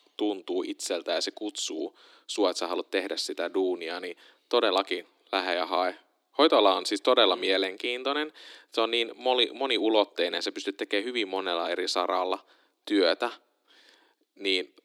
tuntuu itseltä ja se kutsuu sua, että sä haluat tehdä sitä duunia, niin todellakin lähde ja hae. Hoitoala on siis todella hmm. mielenkiintoinen. Se on niin moli, moniulotteinen, se pystyy tekemään hyvin monella eri saralla työtä, niin